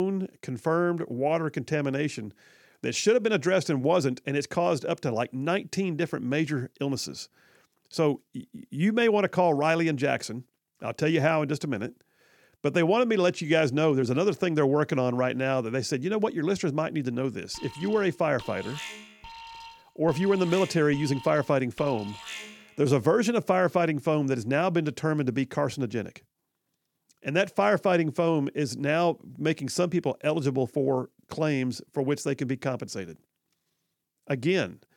confirmed water contamination that should have been addressed and wasn't and it's caused up to like 19 different major illnesses so you may want to call Riley and Jackson. I'll tell you how in just a minute. But they wanted me to let you guys know there's another thing they're working on right now that they said, "You know what your listeners might need to know this. If you were a firefighter or if you were in the military using firefighting foam, there's a version of firefighting foam that has now been determined to be carcinogenic. And that firefighting foam is now making some people eligible for claims for which they can be compensated. Again,